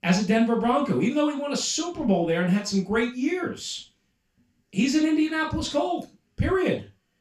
as a Denver Bronco, even though he won a Super Bowl there and had some great years. He's an Indianapolis Colt. Period.